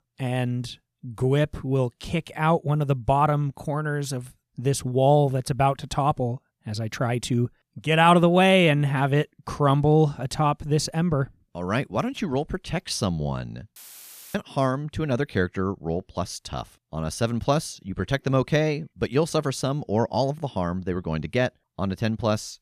and Gwip will kick out one of the bottom corners of this wall that's about to topple as I try to. Get out of the way and have it crumble atop this ember. All right. Why don't you roll protect someone? prevent harm to another character, roll plus tough. On a seven plus, you protect them okay, but you'll suffer some or all of the harm they were going to get. On a ten plus,